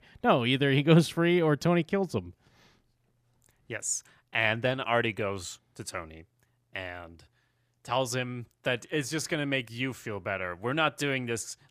no either he goes free or tony kills him yes and then artie goes to tony and tells him that it's just going to make you feel better we're not doing this